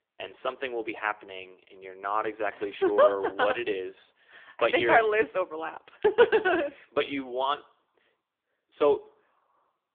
and something will be happening, and you're not exactly sure what it is. But I think you're, our lists overlap. but, but you want so